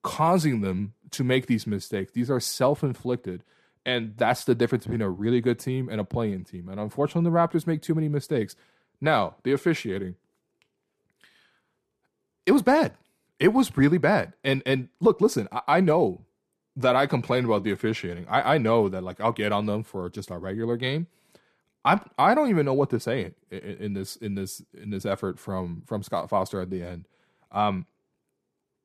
causing them to make these mistakes these are self-inflicted and that's the difference between a really good team and a playing team. And unfortunately, the Raptors make too many mistakes. Now the officiating—it was bad. It was really bad. And and look, listen, I, I know that I complained about the officiating. I I know that like I'll get on them for just a regular game. I I don't even know what to say in, in this in this in this effort from from Scott Foster at the end. Um